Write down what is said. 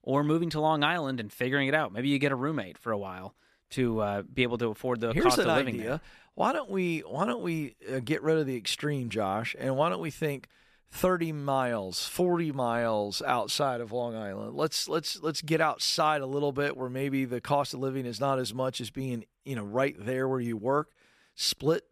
or moving to Long Island and figuring it out. Maybe you get a roommate for a while to uh, be able to afford the Here's cost of living idea. there. Why don't we? Why don't we uh, get rid of the extreme, Josh? And why don't we think? Thirty miles, forty miles outside of Long Island. Let's let's let's get outside a little bit, where maybe the cost of living is not as much as being, you know, right there where you work. Split the